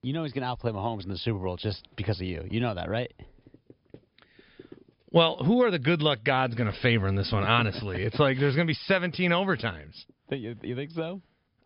you know he's going to outplay mahomes in the super bowl just because of you you know that right well who are the good luck gods gonna favor in this one honestly it's like there's gonna be 17 overtimes you think so